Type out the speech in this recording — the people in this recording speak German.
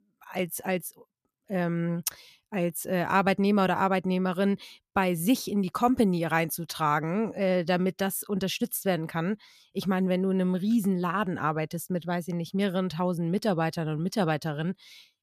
als als ähm, als äh, Arbeitnehmer oder Arbeitnehmerin bei sich in die Company reinzutragen, äh, damit das unterstützt werden kann. Ich meine, wenn du in einem riesen Laden arbeitest mit weiß ich nicht mehreren Tausend Mitarbeitern und Mitarbeiterinnen,